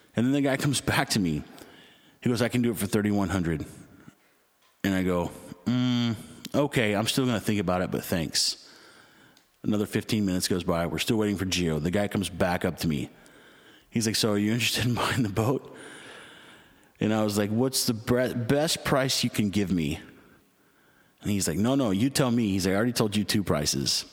And then the guy comes back to me. He goes, I can do it for thirty one hundred. And I go, mm, okay, I'm still gonna think about it, but thanks. Another 15 minutes goes by. We're still waiting for Gio. The guy comes back up to me. He's like, so are you interested in buying the boat? And I was like, what's the best price you can give me? And he's like, no, no, you tell me. He's like, I already told you two prices.